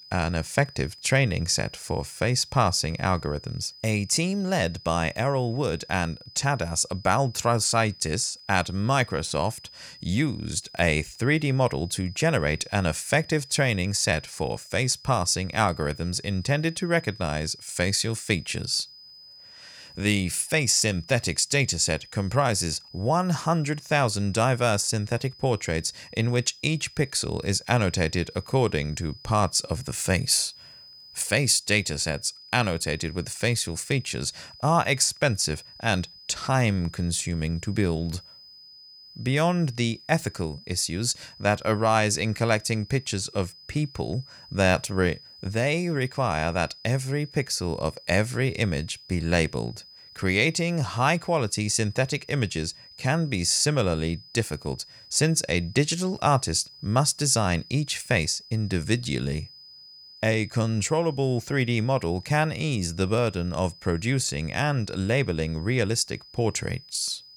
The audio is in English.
an effective training set for face passing algorithms a team led by errol wood and tadas baltrasaitis at microsoft used a 3d model to generate an effective training set for face passing algorithms intended to recognize facial features the Face Synthetics dataset comprises 100,000 diverse synthetic portraits in which each pixel is annotated according to parts of the face. Face datasets annotated with facial features are expensive and time consuming to build. Beyond the ethical issues that arise in collecting pictures of people that re- they require that every pixel of every image be labeled, creating high-quality synthetic images can be similarly difficult since a digital artist must design each face individually. A controllable 3D model can ease the burden of producing and labeling realistic portraits.